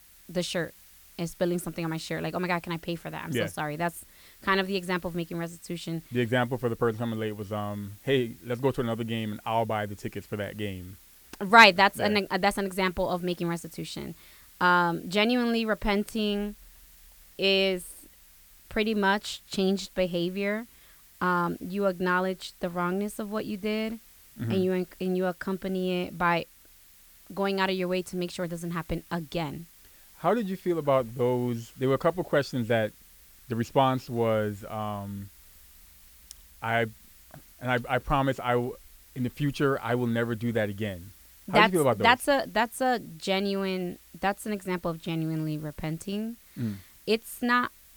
the shirt is spilling something on my shirt like oh my god can i pay for that i'm yeah. so sorry that's kind of the example of making restitution the example for the person coming late was um, hey let's go to another game and i'll buy the tickets for that game right that's, yeah. an, that's an example of making restitution um, genuinely repenting is pretty much changed behavior um, you acknowledge the wrongness of what you did mm-hmm. and, you, and you accompany it by Going out of your way to make sure it doesn't happen again, how did you feel about those? There were a couple of questions that the response was um i and i I promise i w- in the future I will never do that again How that's, did you feel about those? that's a that's a genuine that's an example of genuinely repenting mm. it's not